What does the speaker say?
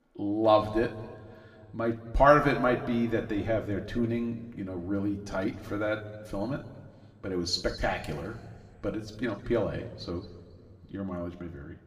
loved it. My, part of it might be that they have their tuning, you know, really tight for that filament, but it was spectacular. But it's you know PLA, so your mileage may vary.